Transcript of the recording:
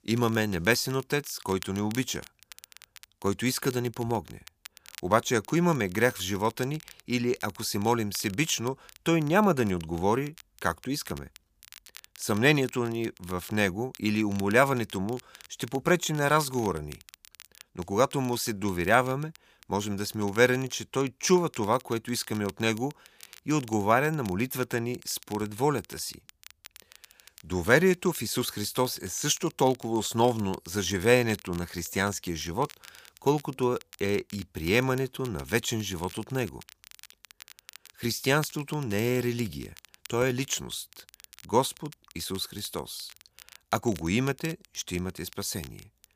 Имаме Небесен Отец, който ни обича, който иска да ни помогне. Обаче, ако имаме грех в живота ни или ако се молим себично, той няма да ни отговори, както искаме. Съмнението ни в него или умоляването му ще попречи на разговора ни. Но когато му се доверяваме, можем да сме уверени, че той чува това, което искаме от него и отговаря на молитвата ни според волята си. Доверието в Исус Христос е също толкова основно за живеенето на християнския живот, колкото е и приемането на вечен живот от Него. Християнството не е религия, то е личност. Господ Исус Христос. Ако го имате, ще имате спасение.